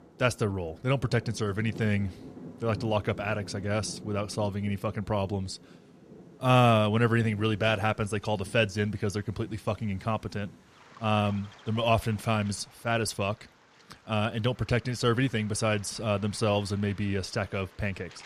that's their role. They don't protect and serve anything. They like to lock up addicts, I guess, without solving any fucking problems. Uh, whenever anything really bad happens, they call the feds in because they're completely fucking incompetent. Um, they're oftentimes fat as fuck. Uh, and don't protect and serve anything besides uh, themselves and maybe a stack of pancakes.